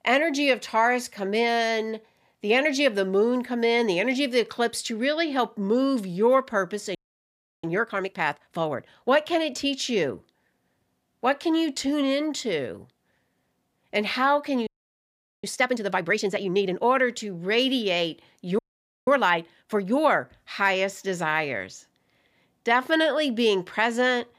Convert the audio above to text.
energy of Taurus come in, the energy of the moon come in, the energy of the eclipse to really help move your purpose and your karmic path forward. What can it teach you? What can you tune into? And how can you step into the vibrations that you need in order to radiate your light for your highest desires? Definitely being present.